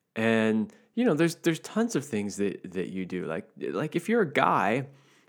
And you know there's there's tons of things that that you do. Like like if you're a guy